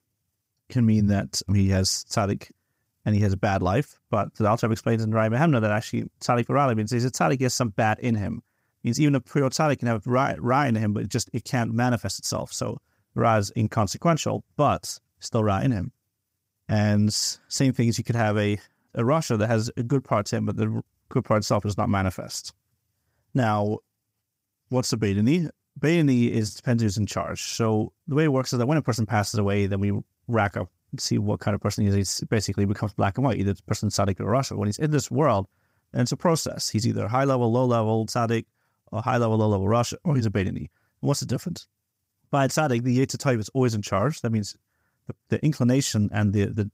can mean that he has Tzadik and he has a bad life. But Al Trav explains in Rai Mahemna that actually Tzadik Virali means he's a tzaddik, he has some bad in him. It means even a pure can have right in him, but it just it can't manifest itself. So Ra inconsequential, but still Ra in him. And same thing as you could have a, a Russia that has a good part to him, but the good part itself is not manifest. Now, what's a Badeni? Badeni depends who's in charge. So the way it works is that when a person passes away, then we rack up and see what kind of person he is. He basically becomes black and white, either the person or Russia. When he's in this world, and it's a process. He's either high level, low level Sadik, or high level, low level Russia, or he's a Badeni. What's the difference? By its adding, the yeti type is always in charge. That means the, the inclination and the, the,